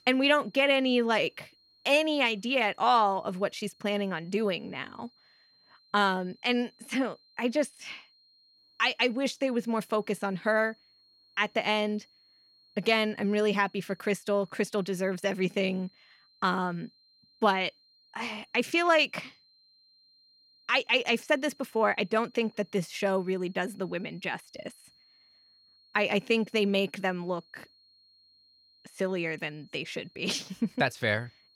And we don't get any like any idea at all of what she's planning on doing now um and so i just i i wish there was more focus on her at the end again i'm really happy for crystal crystal deserves everything um but i, I feel like I, I i've said this before i don't think that this show really does the women justice i i think they make them look sillier than they should be that's fair